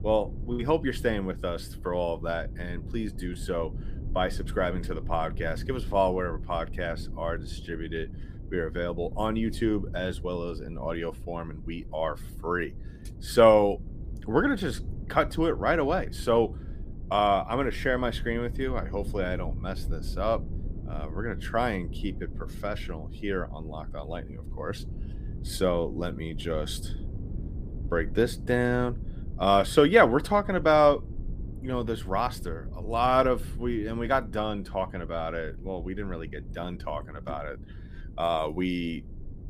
Well, we hope you're staying with us for all of that. And please do so by subscribing to the podcast. Give us a follow wherever podcasts are distributed we are available on youtube as well as in audio form and we are free so we're going to just cut to it right away so uh, i'm going to share my screen with you i hopefully i don't mess this up uh, we're going to try and keep it professional here on Lockdown lightning of course so let me just break this down uh, so yeah we're talking about you know this roster a lot of we and we got done talking about it well we didn't really get done talking about it mm-hmm. Uh, we